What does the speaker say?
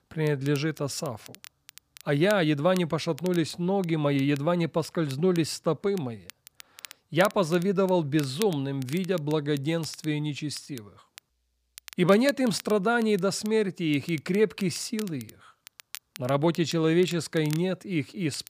принадлежит Асафу. А я едва не пошатнулись ноги мои, едва не поскользнулись стопы мои. Я позавидовал безумным, видя благоденствия нечестивых. Ибо нет им страданий до смерти их и крепки силы их. На работе человеческой нет их и с